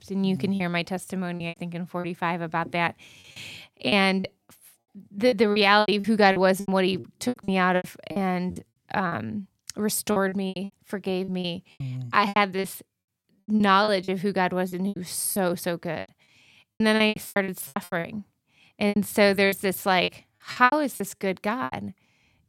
and you can hear my testimony i think in 45 about that and the the reality of who god was and what he took me out of and um, Restored me, forgave me. Mm. I had this knowledge of who God was and who's so, so good. And then I started suffering. And so there's this like, how is this good God